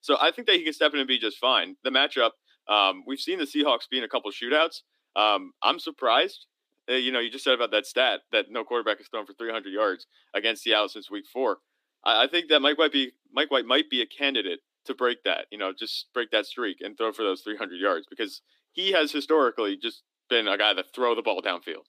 So I think that he can step in and be just fine. The matchup, um, we've seen the Seahawks be in a couple of shootouts. shootouts. Um, I'm surprised, uh, you know, you just said about that stat that no quarterback has thrown for 300 yards against Seattle since week four. I, I think that Mike White, be, Mike White might be a candidate to break that, you know, just break that streak and throw for those 300 yards because he has historically just been a guy that throw the ball downfield.